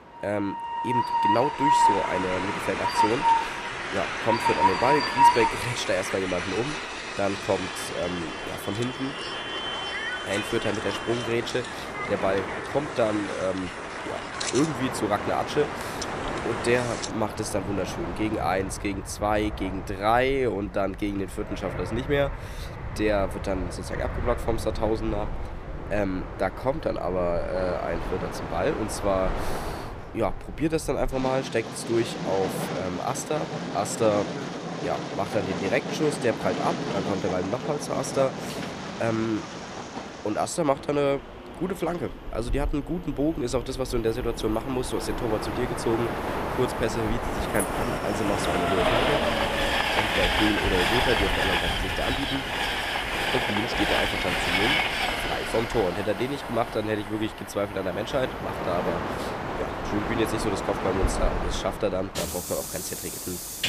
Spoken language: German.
eben genau durch so eine Mittelfeldaktion, ja, kommt führt an den Ball, Griesbeck grätscht da erstmal jemanden um, dann kommt, ähm, ja, von hinten, ein Vierter mit der Sprungrätsche, der Ball kommt dann, ähm, ja, irgendwie zu Ragnar Atsche und der macht es dann wunderschön. Gegen eins, gegen zwei, gegen drei und dann gegen den vierten schafft er es nicht mehr. Der wird dann sozusagen abgeblockt vom Sadhausener. Ähm, da kommt dann aber äh, ein Vierter zum Ball. Und zwar, ja, probiert das dann einfach mal, steckt es durch auf ähm, Aster. Aster, ja, macht dann den Direktschuss, der prallt ab, dann kommt der Ball nochmal zu Aster. Ähm, und Asta macht eine gute Flanke. Also die hat einen guten Bogen. Ist auch das, was du in der Situation machen musst. Du hast den Torwart zu dir gezogen. Kurzpässe bietet sich keiner an. Also machst du eine hohe Flanke. Entweder auf Green oder Guter, die auf der anderen Seite sich da anbieten. Und Green steht da einfach dann Seelen frei vom Tor. Und hätte er den nicht gemacht, dann hätte ich wirklich gezweifelt an der Menschheit. Macht da aber, ja, schön Green jetzt nicht so das Kopfballmonster, aber das schafft er dann. Da braucht man auch kein Zwitteritten